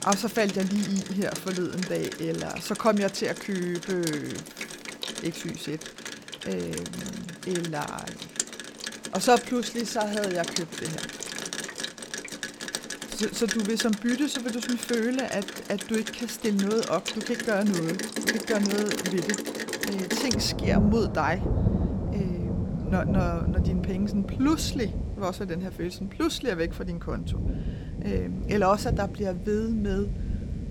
og så faldt jeg lige i her forleden dag, eller så kom jeg til at købe XYZ, øh, eller, og så pludselig så havde jeg købt det her. Så, så du vil som bytte, så vil du sådan føle, at, at, du ikke kan stille noget op. Du kan ikke gøre noget. Du kan ikke gøre noget ved det. Øh, ting sker mod dig, øh, når, når, når dine penge sådan pludselig, også den her følelsen pludselig er væk fra din konto. Eller også at der bliver ved med